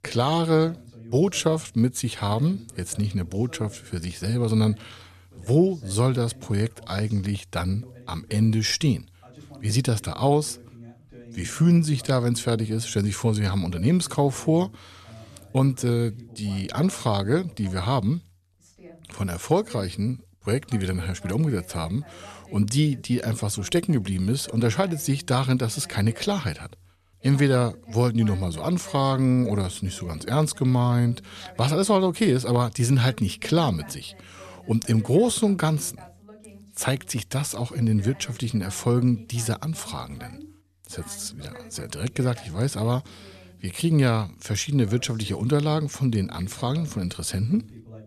klare Botschaft mit sich haben. Jetzt nicht eine Botschaft für sich selber, sondern wo soll das Projekt eigentlich dann am Ende stehen? Wie sieht das da aus? Wie fühlen Sie sich da, wenn es fertig ist? Stellen Sie sich vor, Sie haben einen Unternehmenskauf vor und die Anfrage, die wir haben, von erfolgreichen Projekte, die wir dann nachher später umgesetzt haben. Und die, die einfach so stecken geblieben ist, unterscheidet sich darin, dass es keine Klarheit hat. Entweder wollten die nochmal so anfragen oder es ist nicht so ganz ernst gemeint. Was alles halt okay ist, aber die sind halt nicht klar mit sich. Und im Großen und Ganzen zeigt sich das auch in den wirtschaftlichen Erfolgen dieser Anfragenden. Das ist jetzt wieder sehr direkt gesagt, ich weiß, aber wir kriegen ja verschiedene wirtschaftliche Unterlagen von den Anfragen von Interessenten.